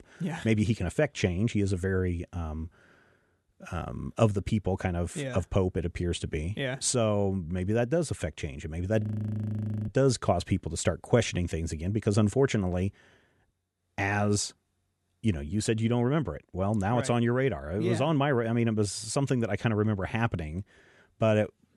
yeah. maybe he can affect change. He is a very um, um, of the people kind of yeah. of pope. It appears to be. Yeah. So maybe that does affect change, and maybe that does cause people to start questioning things again. Because unfortunately, as you know, you said you don't remember it. Well, now right. it's on your radar. It yeah. was on my. Ra- I mean, it was something that I kind of remember happening, but it.